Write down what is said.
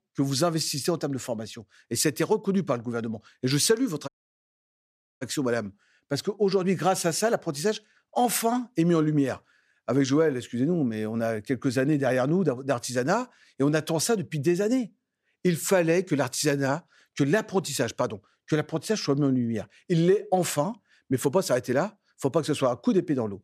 que vous investissez en termes de formation. Et ça a été reconnu par le gouvernement. Et je salue votre action, madame, parce qu'aujourd'hui, grâce à ça, l'apprentissage, enfin, est mis en lumière. Avec Joël, excusez-nous, mais on a quelques années derrière nous d'artisanat et on attend ça depuis des années. Il fallait que l'artisanat que l'apprentissage, pardon, que l'apprentissage soit mis en lumière. Il l'est enfin, mais il faut pas s'arrêter là. Il faut pas que ce soit un coup d'épée dans l'eau.